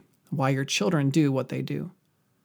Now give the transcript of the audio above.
Why Your Children Do What They Do.